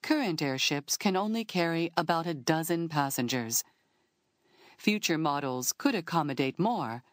current airships can only carry about a dozen passengers future models could accommodate more